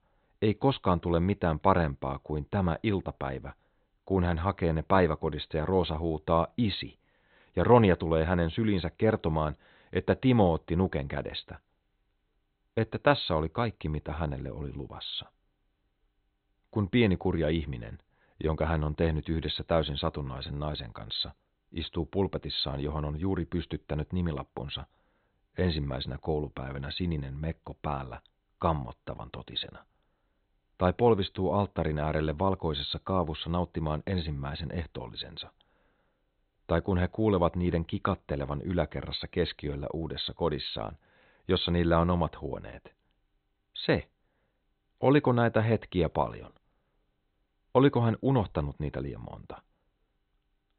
ei koskaan tule mitään parempaa kuin tämä iltapäivä, kun hän hakee ne päiväkodista ja Roosa huutaa isi, ja Ronja tulee hänen sylinsä kertomaan, että Timo otti nuken kädestä. Että tässä oli kaikki, mitä hänelle oli luvassa. Kun pieni kurja ihminen, jonka hän on tehnyt yhdessä täysin satunnaisen naisen kanssa, istuu pulpetissaan, johon on juuri pystyttänyt nimilappunsa, Ensimmäisenä koulupäivänä sininen mekko päällä kammottavan totisena. Tai polvistuu alttarin äärelle valkoisessa kaavussa nauttimaan ensimmäisen ehtoollisensa. Tai kun he kuulevat niiden kikattelevan yläkerrassa keskiöllä uudessa kodissaan, jossa niillä on omat huoneet. Se. Oliko näitä hetkiä paljon? Oliko hän unohtanut niitä liian monta?